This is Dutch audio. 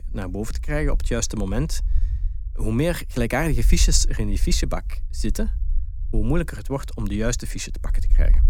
naar boven te krijgen op het juiste moment. Hoe meer gelijkaardige fiches er in die fichebak zitten, hoe moeilijker het wordt om de juiste fiche te pakken te krijgen.